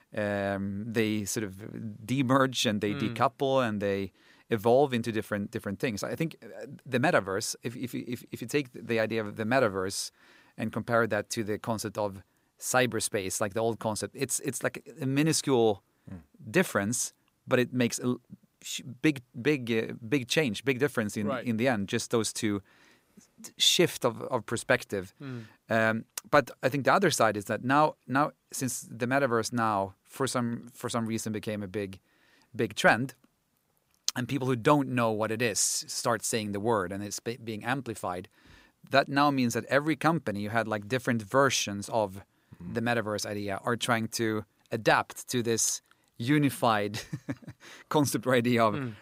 they sort of demerge and they mm. decouple and they evolve into different different things. I think the metaverse. If if if if you take the idea of the metaverse and compare that to the concept of cyberspace, like the old concept, it's it's like a minuscule mm. difference, but it makes a big big uh, big change, big difference in right. in the end. Just those two. Shift of, of perspective. Mm. Um, but I think the other side is that now, now since the metaverse now, for some, for some reason, became a big big trend, and people who don't know what it is start saying the word and it's being amplified, that now means that every company you had like different versions of mm. the metaverse idea are trying to adapt to this unified concept or idea of, mm.